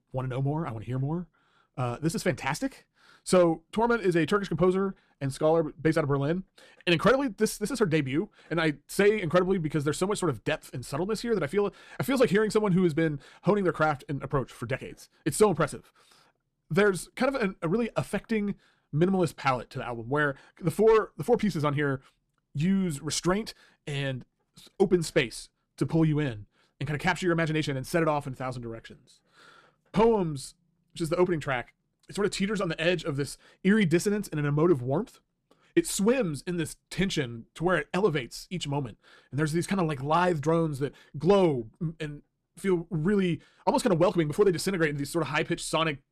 want to know more. I want to hear more. Uh, this is fantastic. So Torman is a Turkish composer and scholar based out of Berlin. And incredibly this this is her debut, and I say incredibly because there's so much sort of depth and subtleness here that I feel I feels like hearing someone who has been honing their craft and approach for decades. It's so impressive. There's kind of an, a really affecting minimalist palette to the album where the four the four pieces on here use restraint and open space to pull you in and kind of capture your imagination and set it off in a thousand directions poems which is the opening track it sort of teeters on the edge of this eerie dissonance and an emotive warmth it swims in this tension to where it elevates each moment and there's these kind of like live drones that glow and feel really almost kind of welcoming before they disintegrate into these sort of high-pitched sonic